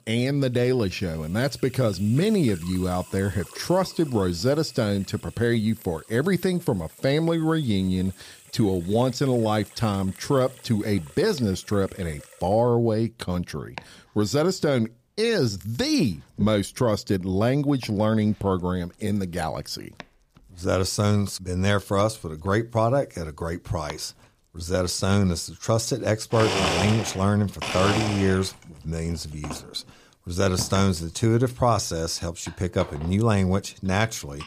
and The Daily Show. And that's because many of you out there have trusted Rosetta Stone to prepare you for everything from a family reunion to a once in a lifetime trip to a business trip in a faraway country. Rosetta Stone is the most trusted language learning program in the galaxy. Rosetta Stone's been there for us with a great product at a great price. Rosetta Stone is the trusted expert in language learning for 30 years with millions of users. Rosetta Stone's intuitive process helps you pick up a new language naturally